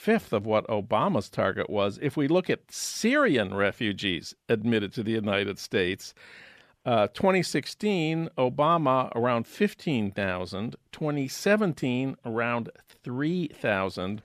fifth of what Obama's target was. If we look at Syrian refugees admitted to the United States, uh, 2016, Obama around 15,000, 2017, around 3,000,